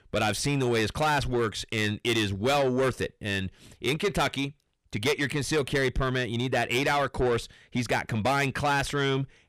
but i've seen the way his class works and it is well worth it and in kentucky to get your concealed carry permit you need that eight hour course he's got combined classroom